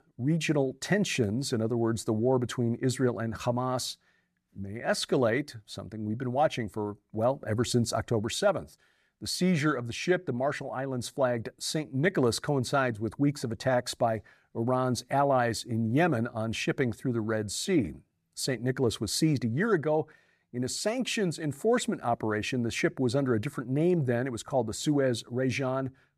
regional tensions. In other words, the war between Israel and Hamas may escalate, something we've been watching for, well, ever since October 7th. The seizure of the ship, the Marshall Islands flagged St. Nicholas, coincides with weeks of attacks by Iran's allies in Yemen on shipping through the Red Sea. St. Nicholas was seized a year ago. In a sanctions enforcement operation, the ship was under a different name then. It was called the Suez Rejan.